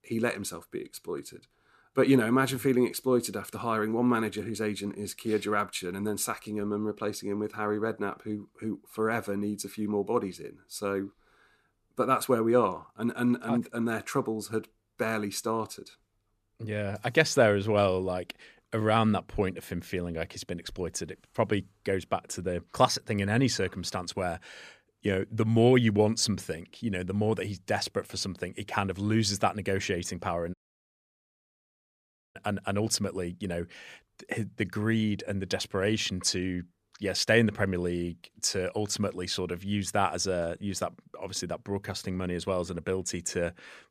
he let himself be exploited. But, you know, imagine feeling exploited after hiring one manager whose agent is Kia Jarabchian and then sacking him and replacing him with Harry Redknapp, who, who forever needs a few more bodies in. So but that's where we are and, and and and their troubles had barely started yeah i guess there as well like around that point of him feeling like he's been exploited it probably goes back to the classic thing in any circumstance where you know the more you want something you know the more that he's desperate for something he kind of loses that negotiating power and and, and ultimately you know the, the greed and the desperation to yeah, stay in the Premier League to ultimately sort of use that as a use that obviously that broadcasting money as well as an ability to